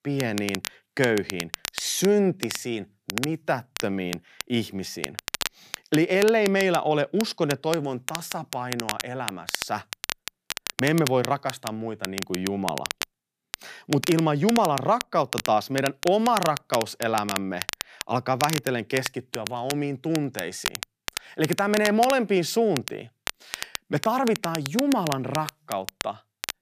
Pieniin, köyhiin, syntisiin, mitättömiin ihmisiin. Eli ellei meillä ole uskon ja toivon tasapainoa elämässä, me emme voi rakastaa muita niin kuin Jumala. Mutta ilman Jumalan rakkautta taas meidän oma rakkauselämämme alkaa vähitellen keskittyä vain omiin tunteisiin. Eli tämä menee molempiin suuntiin. Me tarvitaan Jumalan rakkautta